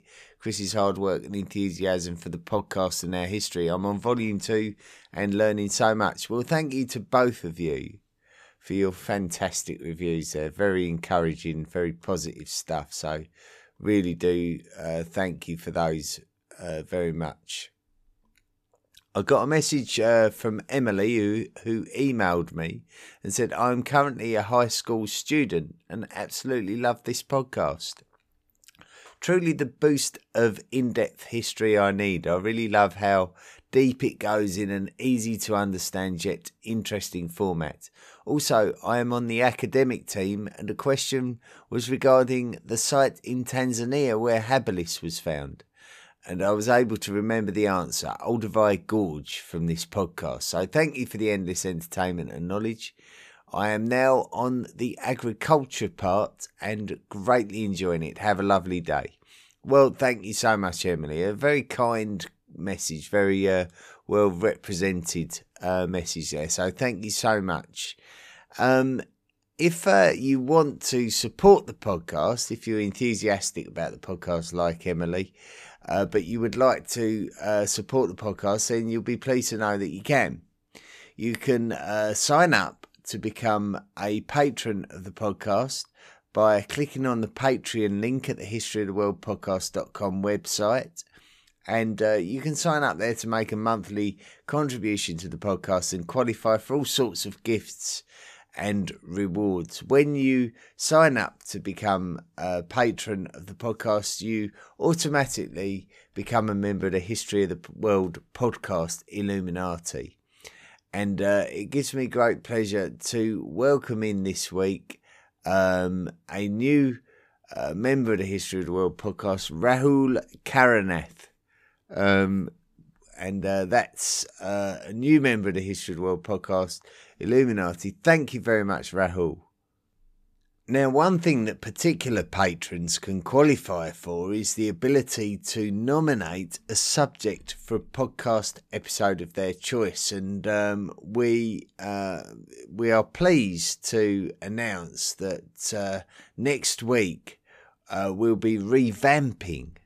Chris's hard work and enthusiasm for the podcast and our history. I'm on volume two and learning so much. Well, thank you to both of you for your fantastic reviews. They're very encouraging, very positive stuff. So, really do uh, thank you for those. Uh, very much. I got a message uh, from Emily who, who emailed me and said, I'm currently a high school student and absolutely love this podcast. Truly the boost of in depth history I need. I really love how deep it goes in an easy to understand yet interesting format. Also, I am on the academic team, and a question was regarding the site in Tanzania where Habalis was found. And I was able to remember the answer, Olderby Gorge, from this podcast. So thank you for the endless entertainment and knowledge. I am now on the agriculture part and greatly enjoying it. Have a lovely day. Well, thank you so much, Emily. A very kind message, very uh, well represented uh, message there. So thank you so much. Um, if uh, you want to support the podcast, if you're enthusiastic about the podcast, like Emily, uh, but you would like to uh, support the podcast, then you'll be pleased to know that you can. You can uh, sign up to become a patron of the podcast by clicking on the Patreon link at the History of the World website, and uh, you can sign up there to make a monthly contribution to the podcast and qualify for all sorts of gifts. And rewards when you sign up to become a patron of the podcast, you automatically become a member of the History of the World podcast Illuminati. And uh, it gives me great pleasure to welcome in this week um, a new uh, member of the History of the World podcast, Rahul Karanath. Um, and uh, that's uh, a new member of the History of the World podcast, Illuminati. Thank you very much, Rahul. Now, one thing that particular patrons can qualify for is the ability to nominate a subject for a podcast episode of their choice. And um, we, uh, we are pleased to announce that uh, next week uh, we'll be revamping.